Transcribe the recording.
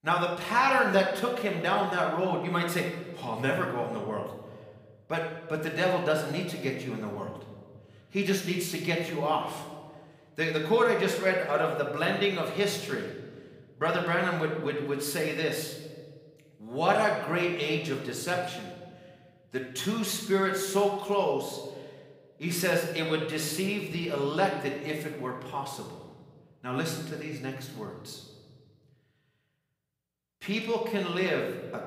now, the pattern that took him down that road, you might say, "Oh, I'll never go out in the world. But, but the devil doesn't need to get you in the world. He just needs to get you off." The, the quote I just read out of the blending of history, Brother Branham would, would, would say this, "What a great age of deception, The two spirits so close, he says it would deceive the elected if it were possible." Now listen to these next words. People can live a